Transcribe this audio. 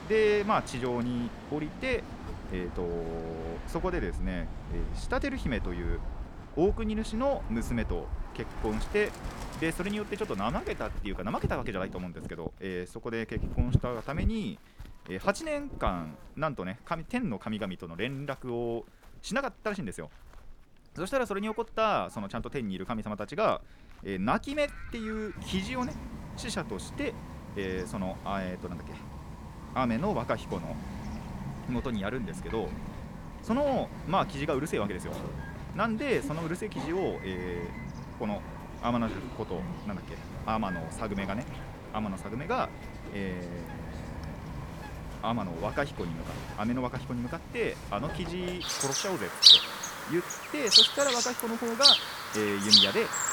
で、まあ、地上に降りて、えー、とーそこでですね、えー、仕立てる姫という大国主の娘と結婚してでそれによってちょっと怠けたっていうか怠けたわけじゃないと思うんですけど、えー、そこで結婚したために8年間なんとね天の神々との連絡をししなかったらしいんですよそしたらそれに起こったそのちゃんと天にいる神様たちが、えー、泣き目っていう記事をね死者として、えー、そのあー、えー、となんだっけ「雨の若彦」の元にやるんですけどその、まあ、記事がうるせえわけですよ。なんでそのうるせえ記事を、えー、この天の尺ことなんだっけ天のサグメがね天のサグメがえー雨の若彦に向かって,の彦に向かってあの記事殺しちゃおうぜっつって言ってそしたら若彦の方が、えー、弓矢で